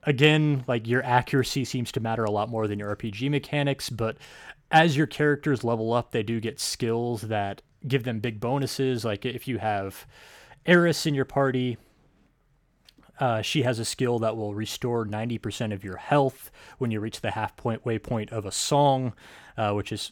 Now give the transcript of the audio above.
again, like your accuracy seems to matter a lot more than your RPG mechanics, but as your characters level up, they do get skills that give them big bonuses. Like if you have. Eris in your party. Uh, she has a skill that will restore ninety percent of your health when you reach the half point waypoint of a song, uh, which is